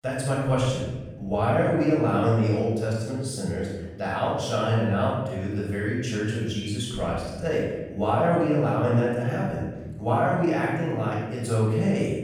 That's my question. Why are we allowing the Old Testament sinners to outshine and outdo the very church of Jesus Christ today? Why are we allowing that to happen? Why are we acting like it's okay?